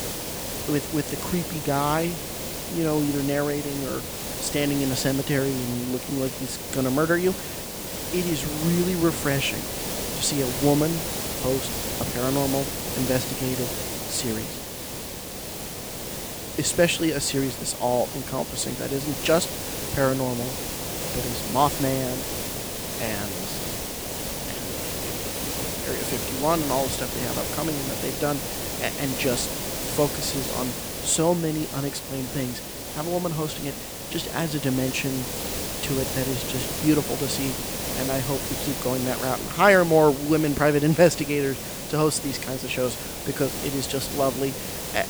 with the creepy guy you know either narrating or standing in a cemetery and looking like he's going to murder you it is really refreshing to see a woman host a paranormal investigative series especially a series this all encompassing that isn't just paranormal but is mothman and and you know, Area Fifty One and all the stuff they have upcoming and that they've done a- and just focuses on so many unexplained things. Have a woman hosting it just adds a dimension to it that is just beautiful to see. And I hope we keep going that route and hire more women private investigators to host these kinds of shows because it is just lovely. A-